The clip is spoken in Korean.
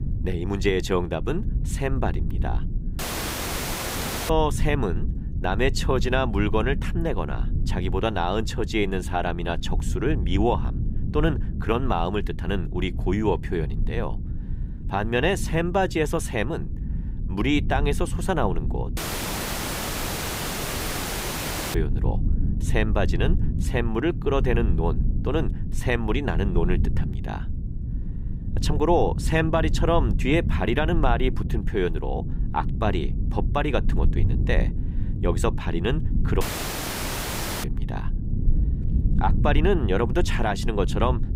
네이 문제의 정답은 샘바리입니다. 샘바리에서 샘은 남의 처지나 물건을 탐내거나 자기보다 나은 처지에 있는 사람이나 적수를 미워함 또는 그런 마음을 뜻하는 우리 고유어 표현인데요. 반면에 샘바지에서 샘은 물이 땅에서 솟아나오는 곳 또는 표현으로 샘바지는 샘물을 끌어대는 논 또는 샘물이 나는 논을 뜻합니다. 참고로 샘바리처럼 뒤에 발이라는 말이 붙은 표현으로 악바리, 벗바리 같은 것도 있는데, 여기서 발이는 그러한 됩니다. 악바리는 여러분도 잘 아시는 것처럼